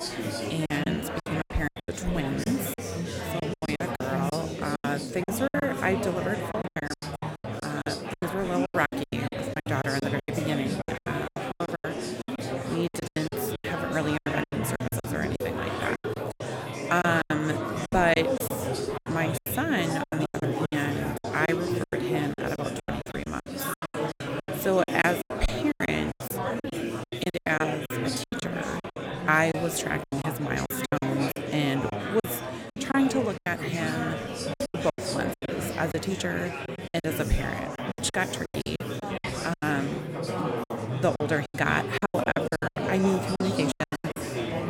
and became a parent to twins, so a boy and a girl. Uh, Things were, I delivered full term. Uh, things were a little rocky with my daughter in the very beginning. Um, however, we didn't have early intervention services or anything like that. Um, but my son, on the other hand, I referred him at about 23 months. So, as a parent and as a teacher, I was tracking his milestones and was trying to look at him. Through both lenses, as a teacher and as a parent, which got tricky um, the older he got. However, I knew communication